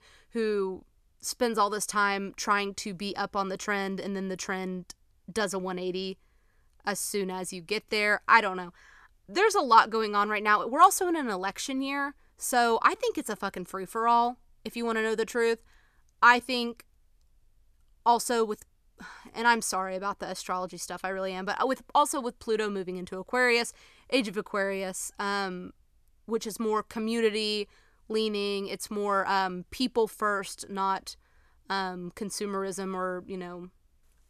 who spends all this time trying to be up on the trend and then the trend does a 180 as soon as you get there i don't know there's a lot going on right now we're also in an election year so i think it's a fucking free for all if you want to know the truth i think also with and i'm sorry about the astrology stuff i really am but with also with pluto moving into aquarius age of aquarius um, which is more community leaning it's more um, people first not um, consumerism or you know